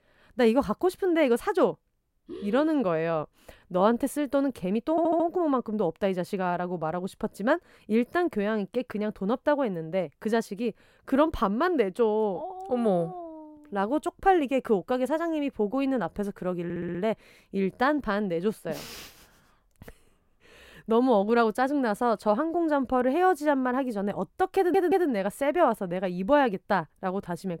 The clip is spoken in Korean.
나 이거 갖고 싶은데 이거 사줘 이러는 거예요. 너한테 쓸 돈은 개미 똥구멍만큼도 없다, 이 자식아. 라고 말하고 싶었지만, 일단 교양 있게 그냥 돈 없다고 했는데, 그 자식이, 그럼 반만 내줘. 어머. 라고 쪽팔리게 그 옷가게 사장님이 보고 있는 앞에서 그러길래, 일단 반 내줬어요. 너무 억울하고 짜증나서 저 항공점퍼를 헤어지자만말 하기 전에 어떻게든 내가 세벼와서 내가 입어야겠다 라고